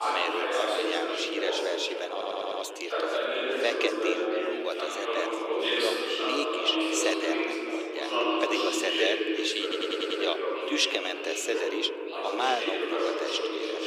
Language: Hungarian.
amelyről Arany János híres versében azt írta, hogy feketén bólogat az eperfa lombja, mégis szedernek mondják. Pedig a szeder, és így a tüskementes szeder is, a málna unoka testvére.